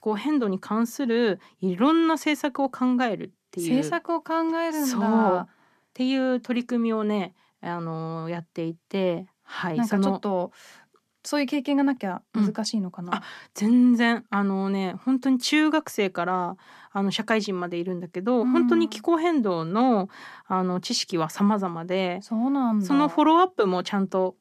候変動に関するいろんな政策を考えるっていう。政策を考えるんだそうっていう取り組みをねあのやっていて。ちょっとそういうい経験がなきゃ難しいのかな、うん、あ全然あのね本当に中学生からあの社会人までいるんだけど、うん、本当に気候変動の,あの知識はさまざまでそ,うなんだそのフォローアップもちゃんと